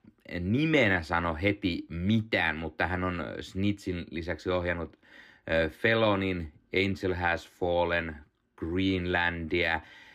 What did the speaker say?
nimenä sano heti mitään, mutta hän on snitsin lisäksi ohjannut uh, Felonin Angel Has Fallen Greenlandia.